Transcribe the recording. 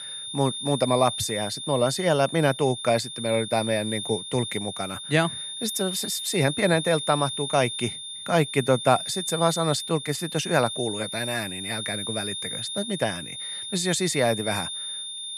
muutama lapsi ja sitten me ollaan siellä, minä Tuukka ja sitten meillä oli tämä meidän niin kuin, tulkki mukana. Ja, ja siihen pieneen telttaan mahtuu kaikki. kaikki tota, sitten se vaan sanoo se tulkki, sit jos yöllä kuuluu jotain ääniä, niin älkää niin välittäkö sitä, että mitä ääniä. No siis jos isi äiti vähän...